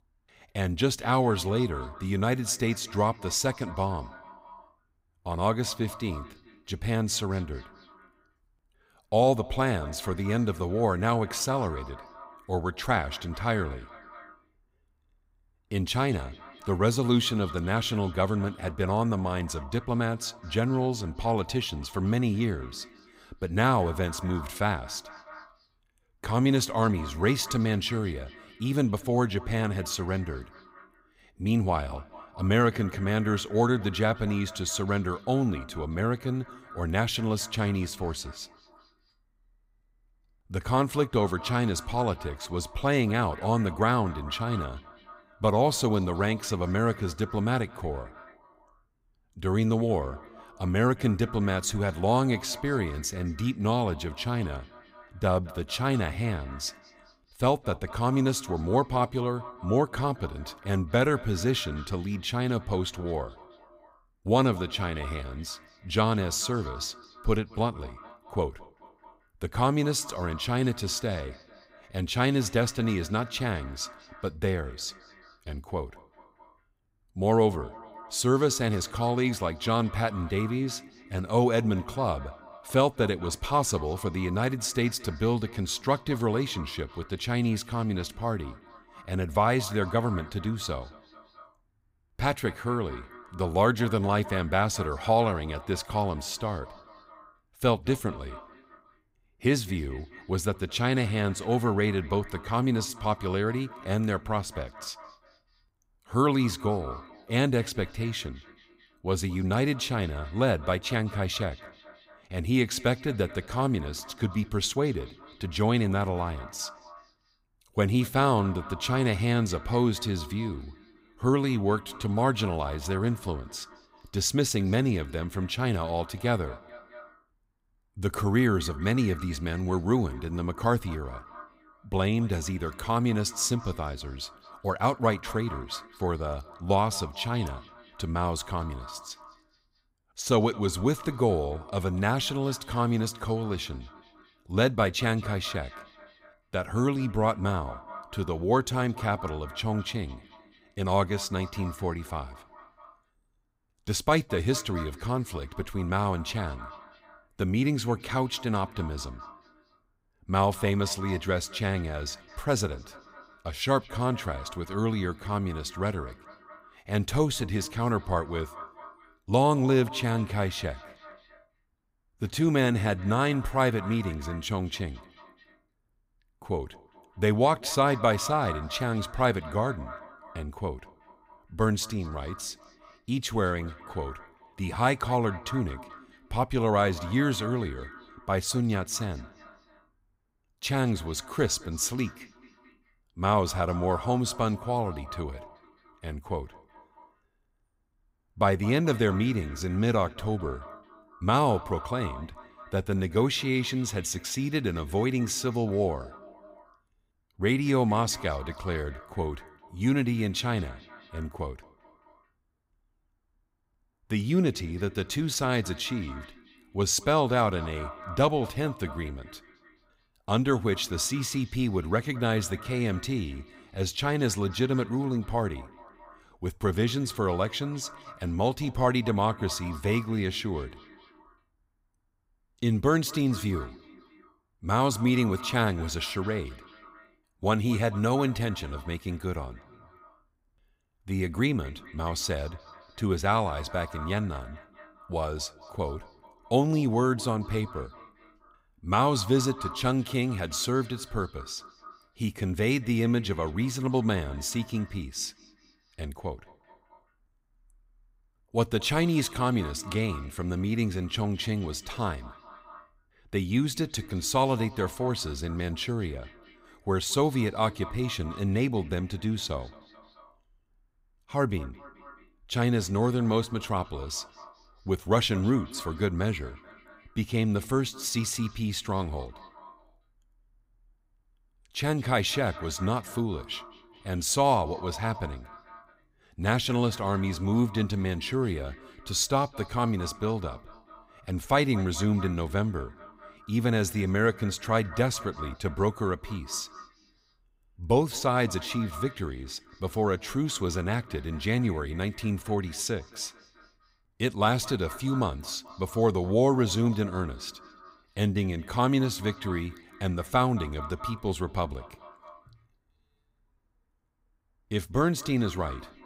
and just hours later the United States dropped the second bomb. On August 15th, Japan surrendered. All the plans for the end of the war now accelerated or were trashed entirely. In China, the resolution of the national government had been on the minds of diplomats, generals, and politicians for many years, but now events moved fast. Communist armies raced to Manchuria even before Japan had surrendered. Meanwhile, American commanders ordered the Japanese to surrender only to American or nationalist Chinese forces. The conflict over China's politics was playing out on the ground in China, but also in the ranks of America's diplomatic corps. During the war, American diplomats who had long experience and deep knowledge of China dubbed the china hands felt that the communists were more popular more competent and better positioned to lead china post-war one of the china hands john s service put it bluntly quote the communists are in china to stay and china's destiny is not chang's but theirs end quote moreover service and his colleagues like john patton davies and o edmund club Felt that it was possible for the United States to build a constructive relationship with the Chinese Communist Party and advised their government to do so. Patrick Hurley, the larger than life ambassador hollering at this column's start, felt differently. His view was that the China hands overrated both the Communists' popularity and their prospects. Hurley's goal and expectation was a united China led by Chiang Kai shek. And he expected that the Communists could be persuaded to join in that alliance. When he found that the China hands opposed his view, Hurley worked to marginalize their influence, dismissing many of them from China altogether. The careers of many of these men were ruined in the McCarthy era, blamed as either Communist sympathizers or outright traitors for the loss of China to Mao's Communists. So it was with the goal of a nationalist communist coalition, led by Chiang Kai shek, that Hurley brought Mao to the wartime capital of Chongqing in August 1945. Despite the history of conflict between Mao and Chiang, the meetings were couched in optimism. Mao famously addressed Chiang as President, a sharp contrast with earlier communist rhetoric, and toasted his counterpart with Long live Chiang Kai shek The two men had nine private meetings in Chongqing. Quote, they walked side by side in Chang's private garden, end quote. Bernstein writes, each wearing, quote, the high collared tunic popularized years earlier by Sun Yat sen. Chiang's was crisp and sleek. Mao's had a more homespun quality to it, end quote. By the end of their meetings in mid October, Mao proclaimed that the negotiations had succeeded in avoiding civil war. Radio Moscow declared, quote, unity in China, end quote. The unity that the two sides achieved was spelled out in a double tenth agreement, under which the CCP would recognize the KMT as China's legitimate ruling party. With provisions for elections and multi-party democracy vaguely assured, in Bernstein's view, Mao's meeting with Chang was a charade, one he had no intention of making good on. The agreement Mao said to his allies back in Yan'an was quote, only words on paper. Mao's visit to Chungking had served its purpose; he conveyed the image of a reasonable man seeking peace. End quote. What the Chinese communists gained from the meetings in Chongqing was time. They used it to consolidate their forces in Manchuria, where Soviet occupation enabled them to do so. Harbin, China's northernmost metropolis, with Russian roots for good measure, became the first CCP stronghold. Chiang Kai shek was not foolish and saw what was happening. Nationalist armies moved into Manchuria to stop the communist buildup, and fighting resumed in November, even as the Americans tried desperately to broker a peace. Both sides achieved victories before a truce was enacted in January 1946. It lasted a few months before the war resumed in earnest, ending in communist victory and the founding of the People's Republic. If Bernstein is right,